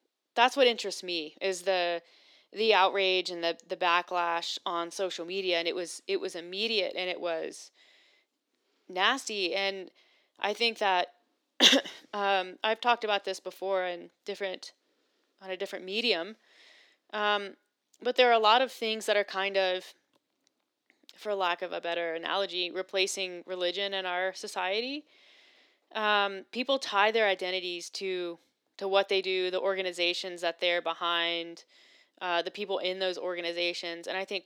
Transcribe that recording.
that's what interests me is the the outrage and the, the backlash on social media, and it was it was immediate and it was nasty. And I think that um, I've talked about this before in different on a different medium. Um, but there are a lot of things that are kind of, for lack of a better analogy, replacing religion in our society. Um, people tie their identities to to what they do, the organizations that they're behind. Uh, the people in those organizations and i think